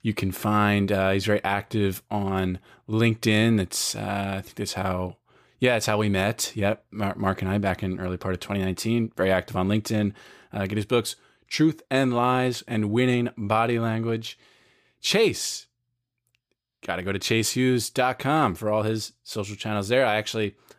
you can find uh, he's very active on linkedin that's uh, i think that's how yeah that's how we met yep mark and i back in early part of 2019 very active on linkedin uh, get his books truth and lies and winning body language chase gotta go to chasehughes.com for all his social channels there i actually